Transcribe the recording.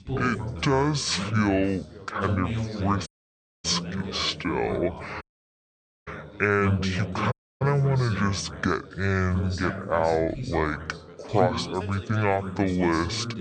it does feel kind of risky still and you kind of want to just get in get out like cross Everything off the list